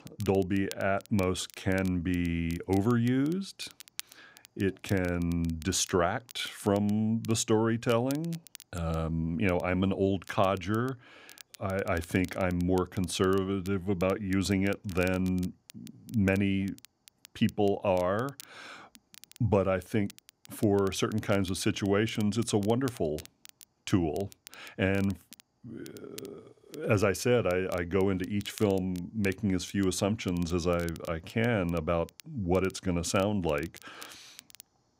Dolby Atmos can be overused it can distract from the storytelling. Um, you know, i'm an old codger. I, I think i'm more conservative about using it than many people are. but i think for certain kinds of situations, it's a wonderful tool. and uh, as i said, I, I go into each film making as few assumptions as i, I can about what it's going to sound like.